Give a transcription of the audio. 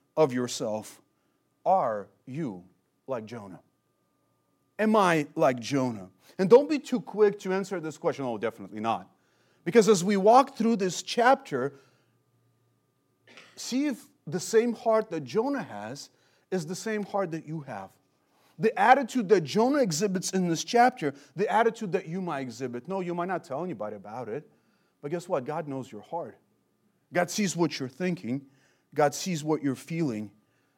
of yourself Are you like Jonah? Am I like Jonah? And don't be too quick to answer this question. Oh, definitely not. Because as we walk through this chapter, see if the same heart that Jonah has is the same heart that you have. The attitude that Jonah exhibits in this chapter, the attitude that you might exhibit. No, you might not tell anybody about it, but guess what? God knows your heart. God sees what you're thinking, God sees what you're feeling.